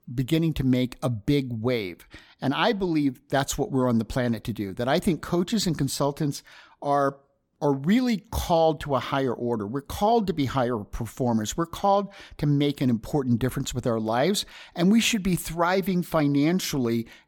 beginning to make a big wave. And I believe that's what we're on the planet to do that. I think coaches and consultants are Are really called to a higher order. We're called to be higher performers. We're called to make an important difference with our lives. And we should be thriving financially